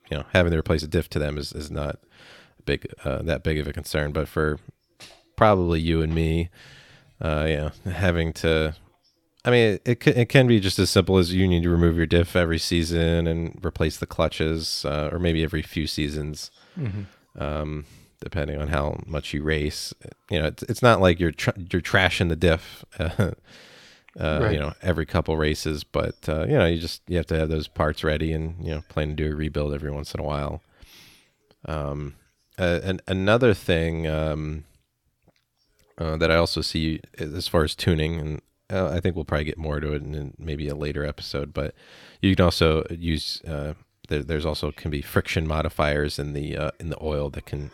you know, having to replace a diff to them is, is not a big uh, that big of a concern. But for probably you and me, uh, yeah, having to, I mean, it, it, c- it can be just as simple as you need to remove your diff every season and replace the clutches, uh, or maybe every few seasons, mm-hmm. um depending on how much you race. You know, it's it's not like you're tr- you're trashing the diff. Uh, right. you know every couple races but uh you know you just you have to have those parts ready and you know plan to do a rebuild every once in a while um and another thing um uh that I also see as far as tuning and uh, I think we'll probably get more to it in, in maybe a later episode but you can also use uh there, there's also can be friction modifiers in the uh, in the oil that can